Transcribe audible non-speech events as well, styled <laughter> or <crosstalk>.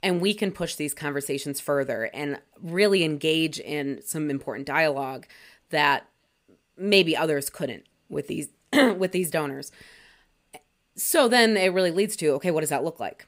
And we can push these conversations further and really engage in some important dialogue that maybe others couldn't with these <clears throat> with these donors. So then it really leads to okay what does that look like?